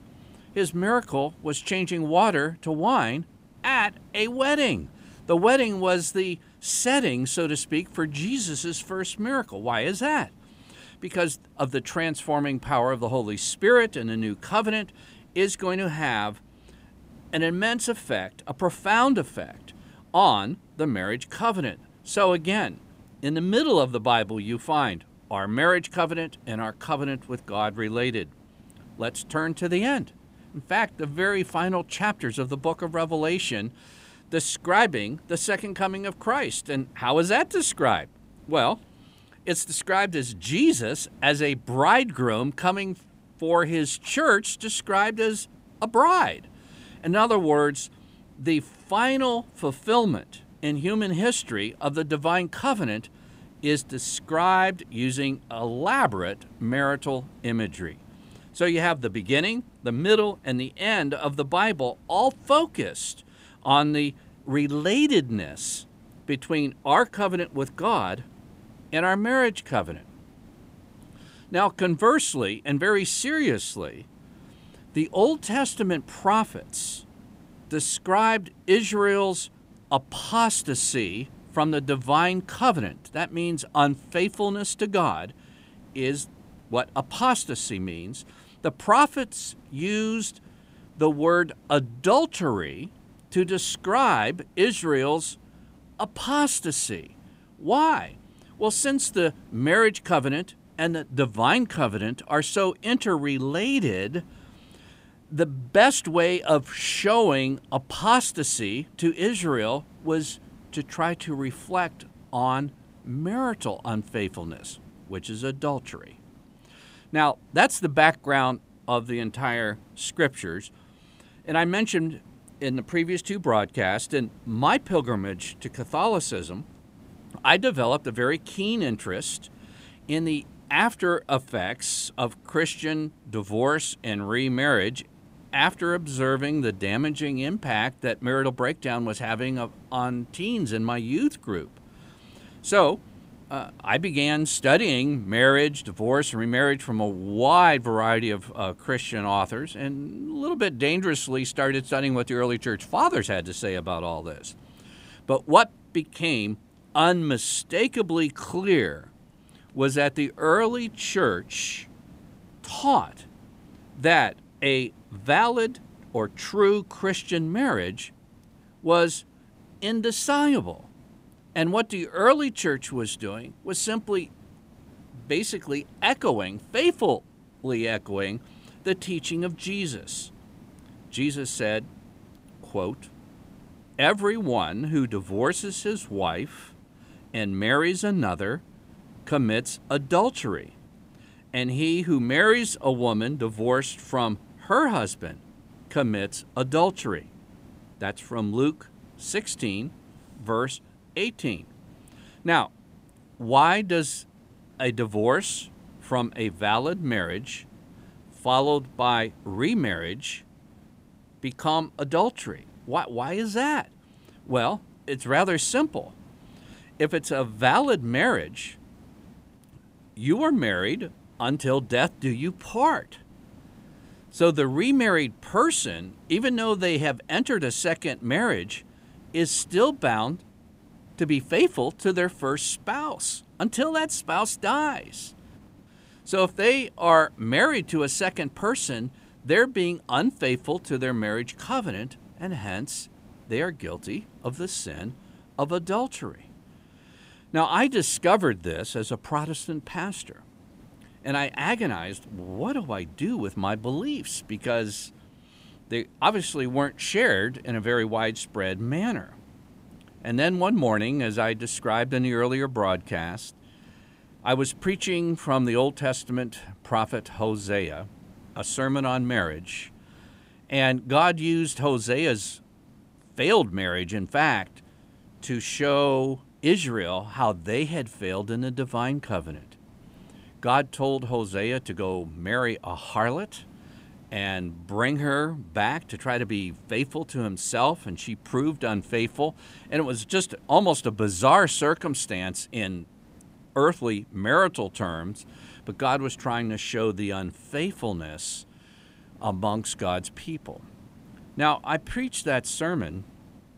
his miracle was changing water to wine at a wedding, the wedding was the setting, so to speak, for Jesus's first miracle. Why is that? Because of the transforming power of the Holy Spirit and the new covenant is going to have an immense effect, a profound effect on the marriage covenant. So again, in the middle of the Bible, you find our marriage covenant and our covenant with God related. Let's turn to the end. In fact, the very final chapters of the book of Revelation describing the second coming of Christ. And how is that described? Well, it's described as Jesus as a bridegroom coming for his church, described as a bride. In other words, the final fulfillment in human history of the divine covenant is described using elaborate marital imagery. So you have the beginning. The middle and the end of the Bible all focused on the relatedness between our covenant with God and our marriage covenant. Now, conversely and very seriously, the Old Testament prophets described Israel's apostasy from the divine covenant. That means unfaithfulness to God, is what apostasy means. The prophets used the word adultery to describe Israel's apostasy. Why? Well, since the marriage covenant and the divine covenant are so interrelated, the best way of showing apostasy to Israel was to try to reflect on marital unfaithfulness, which is adultery. Now, that's the background of the entire scriptures. And I mentioned in the previous two broadcasts, in my pilgrimage to Catholicism, I developed a very keen interest in the after effects of Christian divorce and remarriage after observing the damaging impact that marital breakdown was having on teens in my youth group. So, uh, I began studying marriage, divorce, and remarriage from a wide variety of uh, Christian authors, and a little bit dangerously started studying what the early church fathers had to say about all this. But what became unmistakably clear was that the early church taught that a valid or true Christian marriage was indissoluble and what the early church was doing was simply basically echoing faithfully echoing the teaching of Jesus Jesus said quote everyone who divorces his wife and marries another commits adultery and he who marries a woman divorced from her husband commits adultery that's from Luke 16 verse 18 Now why does a divorce from a valid marriage followed by remarriage become adultery why why is that well it's rather simple if it's a valid marriage you are married until death do you part so the remarried person even though they have entered a second marriage is still bound to be faithful to their first spouse until that spouse dies. So, if they are married to a second person, they're being unfaithful to their marriage covenant, and hence they are guilty of the sin of adultery. Now, I discovered this as a Protestant pastor, and I agonized well, what do I do with my beliefs? Because they obviously weren't shared in a very widespread manner. And then one morning, as I described in the earlier broadcast, I was preaching from the Old Testament prophet Hosea, a sermon on marriage. And God used Hosea's failed marriage, in fact, to show Israel how they had failed in the divine covenant. God told Hosea to go marry a harlot. And bring her back to try to be faithful to himself, and she proved unfaithful. And it was just almost a bizarre circumstance in earthly marital terms, but God was trying to show the unfaithfulness amongst God's people. Now, I preached that sermon,